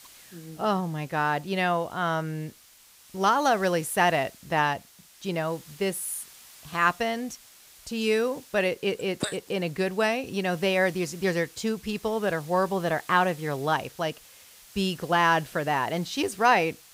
oh my god you know um lala really said it that you know this happened to you but it it, it, it in a good way you know there are these there's two people that are horrible that are out of your life like be glad for that and she's right